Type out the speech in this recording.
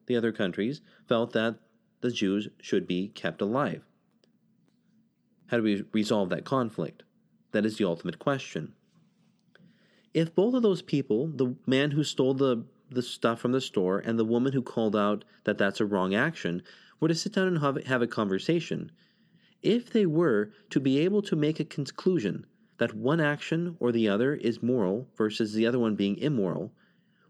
the other countries, felt that the Jews should be kept alive. How do we resolve that conflict? That is the ultimate question. If both of those people, the man who stole the, the stuff from the store and the woman who called out that that's a wrong action, were to sit down and have, have a conversation, if they were to be able to make a conclusion that one action or the other is moral versus the other one being immoral,